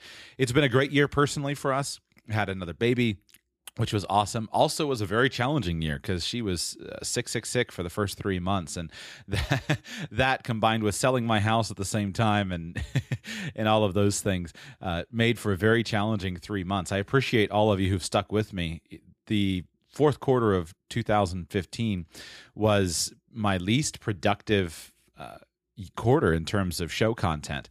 it's been a great year personally for us had another baby which was awesome. Also, was a very challenging year because she was uh, sick, sick, sick for the first three months, and that, that combined with selling my house at the same time, and and all of those things uh, made for a very challenging three months. I appreciate all of you who've stuck with me. The fourth quarter of 2015 was my least productive. Uh, quarter in terms of show content